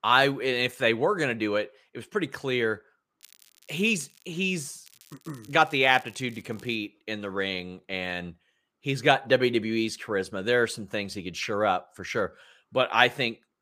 I if they were gonna do it, it was pretty clear. He's he's got the aptitude to compete in the ring, and he's got WWE's charisma. There are some things he could sure up for sure, but I think